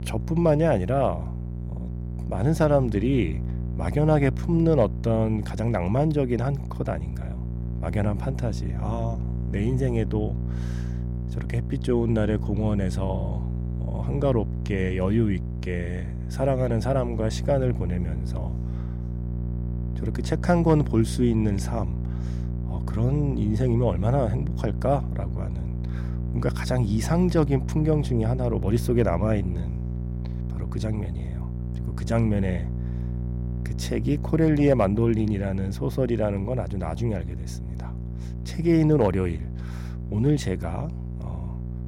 저뿐만이 아니라 많은 사람들이 막연하게 품는 어떤 가장 낭만적인 한컷 아닌가요? 막연한 판타지. 아, 내 인생에도 저렇게 햇빛 좋은 날에 공원에서, 어, 한가롭게, 여유 있게, 사랑하는 사람과 시간을 보내면서 저렇게 책한권볼수 있는 삶. 어, 그런 인생이면 얼마나 행복할까? 라고 하는 뭔가 가장 이상적인 풍경 중에 하나로 머릿속에 남아있는 바로 그 장면이에요. 그리고 그 장면에 그 책이 코렐리의 만돌린이라는 소설이라는 건 아주 나중에 알게 됐습니다. 책의 인은 월요일. 오늘 제가 어